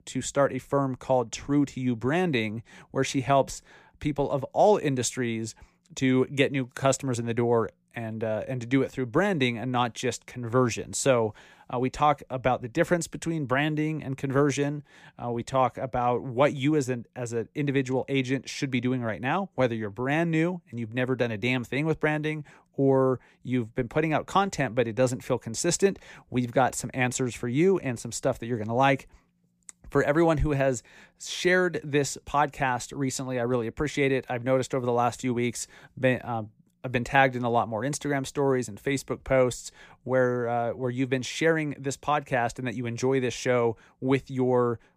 to start a firm called true to you branding where she helps people of all industries to get new customers in the door and, uh, and to do it through branding and not just conversion so uh, we talk about the difference between branding and conversion uh, we talk about what you as an as an individual agent should be doing right now whether you're brand new and you've never done a damn thing with branding or you've been putting out content but it doesn't feel consistent we've got some answers for you and some stuff that you're gonna like for everyone who has shared this podcast recently, I really appreciate it. I've noticed over the last few weeks, been, uh, I've been tagged in a lot more Instagram stories and Facebook posts where uh, where you've been sharing this podcast and that you enjoy this show with your